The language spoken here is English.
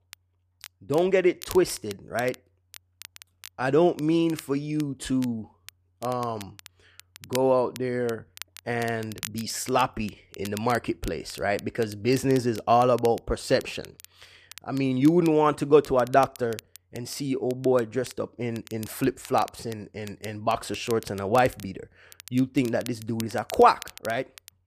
don't get it twisted right i don't mean for you to um go out there and be sloppy in the marketplace right because business is all about perception i mean you wouldn't want to go to a doctor and see old boy dressed up in in flip-flops and and, and boxer shorts and a wife beater you think that this dude is a quack right